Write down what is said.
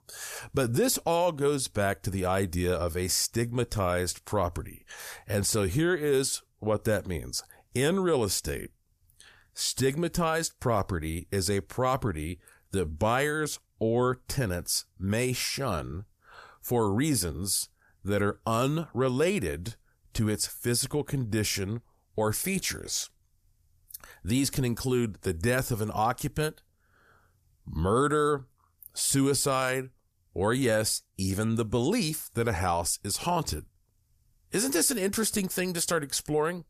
But this all goes back to the idea of a stigmatized property. And so here is what that means in real estate, stigmatized property is a property that buyers or tenants may shun for reasons that are unrelated to its physical condition or features these can include the death of an occupant murder suicide or yes even the belief that a house is haunted isn't this an interesting thing to start exploring